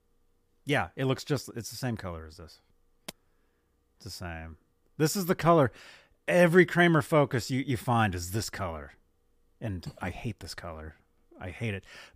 Yeah, it looks just. It's the same color as this. It's the same. This is the color. Every Kramer Focus you, you find is this color, and I hate this color. I hate it.